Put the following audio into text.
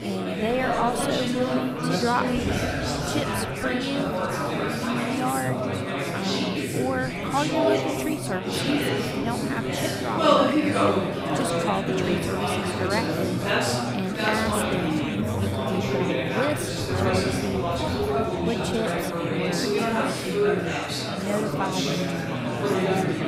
and they are also willing to drop chips for you in your yard um, or call your local tree services. If you don't have chip drop in your area, just call the tree services directly and ask them if you could be put on a list to receive wood chips or if you could be notified when they're working in your